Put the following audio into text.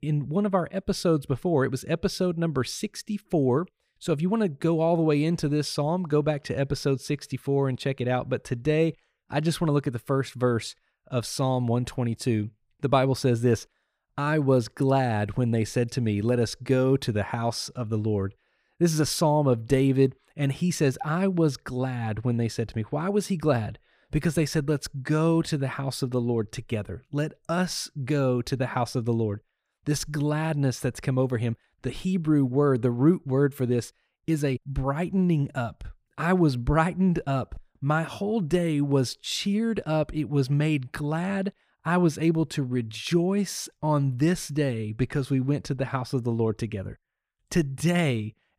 in one of our episodes before. It was episode number 64. So if you want to go all the way into this psalm, go back to episode 64 and check it out. But today, I just want to look at the first verse of Psalm 122. The Bible says this. I was glad when they said to me, Let us go to the house of the Lord. This is a psalm of David, and he says, I was glad when they said to me, Why was he glad? Because they said, Let's go to the house of the Lord together. Let us go to the house of the Lord. This gladness that's come over him, the Hebrew word, the root word for this, is a brightening up. I was brightened up. My whole day was cheered up, it was made glad. I was able to rejoice on this day because we went to the house of the Lord together. Today,